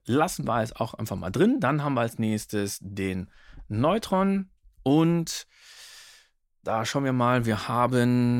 Lassen wir es auch einfach mal drin. Dann haben wir als nächstes den Neutron. Und da schauen wir mal, wir haben,